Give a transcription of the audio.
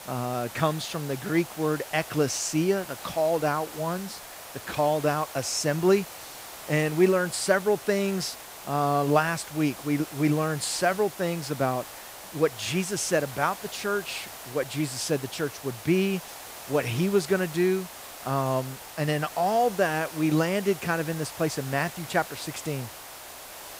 uh, comes from the Greek word ekklesia, the called out ones, the called out assembly. And we learned several things. Uh, last week we, we learned several things about what jesus said about the church what jesus said the church would be what he was going to do um, and in all that we landed kind of in this place in matthew chapter 16